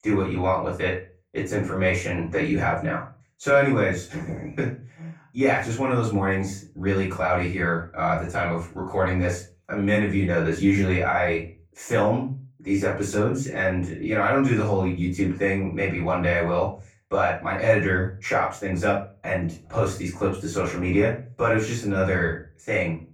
Do what you want with it. It's information that you have now. So, anyways. yeah just one of those mornings really cloudy here uh, at the time of recording this and many of you know this usually i film these episodes and you know i don't do the whole youtube thing maybe one day i will but my editor chops things up and posts these clips to social media but it was just another thing